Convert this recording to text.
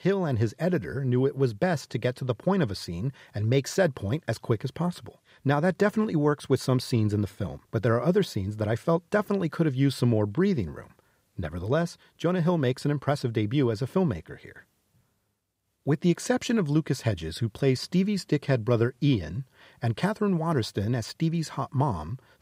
Hill and his editor knew it was best to get to the point of a scene and make said point as quick as possible. Now, that definitely works with some scenes in the film, but there are other scenes that I felt definitely could have used some more breathing room. Nevertheless, Jonah Hill makes an impressive debut as a filmmaker here. With the exception of Lucas Hedges, who plays Stevie's dickhead brother Ian, and Catherine Waterston as Stevie's hot mom,